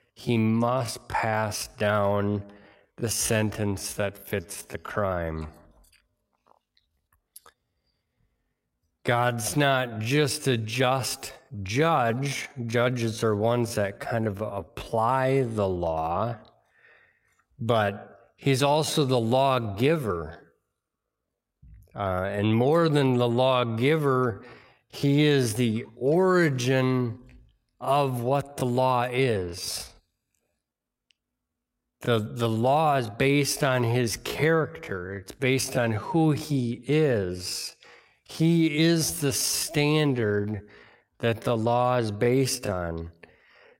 he must pass down the sentence that fits the crime. God's not just a just judge, judges are ones that kind of apply the law, but he's also the lawgiver. Uh, and more than the lawgiver, he is the origin of what the law is. The, the law is based on his character. It's based on who he is. He is the standard that the law is based on.